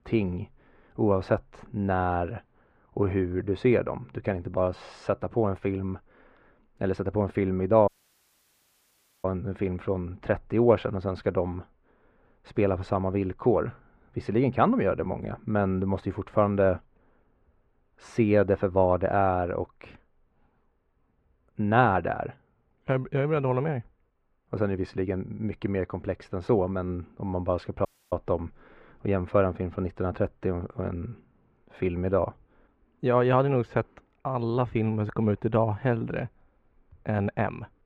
oavsett när och hur du ser dem, du kan inte bara sätta på en film eller sätta på en film idag, en film från 30 år sedan och sen ska de spela på samma villkor, visserligen kan de göra det många, men du måste ju fortfarande se det för vad det är och när där? Jag, b- jag är beredd att hålla med dig. Och sen är det visserligen mycket mer komplext än så, men om man bara ska prata om och jämföra en film från 1930 och en film idag. Ja, jag hade nog sett alla filmer som kommer ut idag hellre än M,